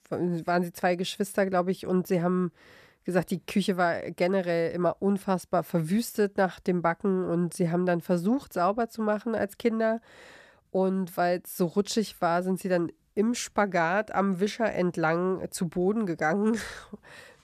äh, waren sie zwei Geschwister, glaube ich, und sie haben. Gesagt, die Küche war generell immer unfassbar verwüstet nach dem Backen und sie haben dann versucht, sauber zu machen als Kinder. Und weil es so rutschig war, sind sie dann im Spagat am Wischer entlang zu Boden gegangen,